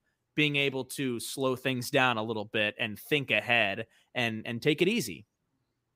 being able to slow things down a little bit and think ahead and and take it easy.